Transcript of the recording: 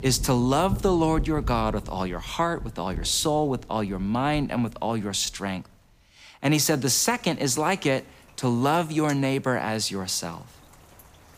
is to love the Lord your God with all your heart, with all your soul, with all your mind, and with all your strength? And he said the second is like it to love your neighbor as yourself.